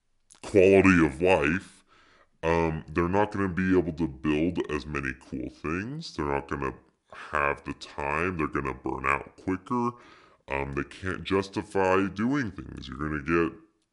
quality of life, um, they're not going to be able to build as many cool things. They're not going to have the time. They're going to burn out quicker. Um, they can't justify doing things. You're going to get